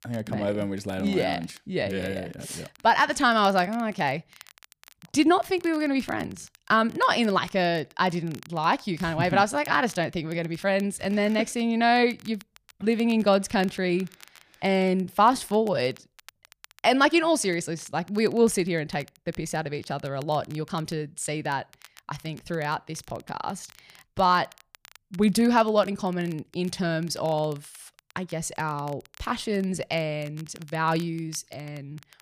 I think I come yeah. over and we just laid on the lounge. Yeah, yeah, yeah. But at the time I was like, oh okay. Did not think we were gonna be friends. Um, not in like a I didn't like you kind of way, but I was like I just don't think we're going to be friends. And then next thing you know, you're living in God's country, and fast forward, and like in all seriousness, like we, we'll sit here and take the piss out of each other a lot, and you'll come to see that I think throughout this podcast, but we do have a lot in common in terms of I guess our passions and values and